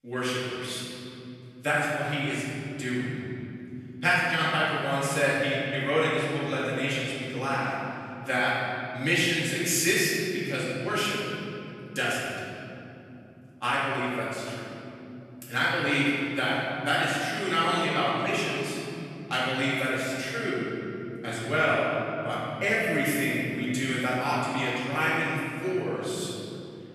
worshipers. That's what he is doing. Pastor John Piper once said, he, he wrote in his book, Let the Nations Be Glad, that missions exist because worship doesn't. I believe that's true. And I believe that that is true not only about missions, I believe that is true as well about everything we do, and that ought to be a driving force.